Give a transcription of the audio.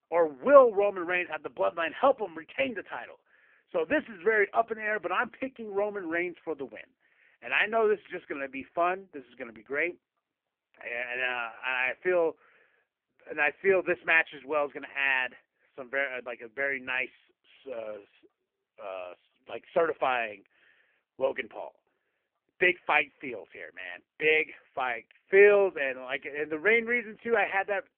Or will Roman Reigns have the bloodline help him retain the title? So this is very up in the air, but I'm picking Roman Reigns for the win, and I know this is just going to be fun. This is going to be great, and, uh, and I feel, and I feel this match as well is going to add some very like a very nice, uh, uh like certifying Logan Paul. Big fight feels here, man. Big fight feels, and like and the rain reason too. I had that